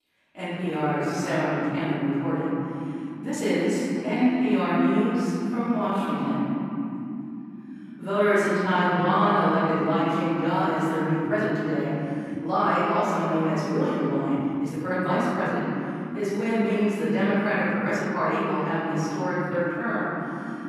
NPR's Sarah McCammon reporting. This is NPR News from Washington. Voters in Taiwan elected Lai Ching-da as their new president today. Lai, also known as William Lai, is the current vice president. His win means the Democratic Progressive Party will have an historic third term.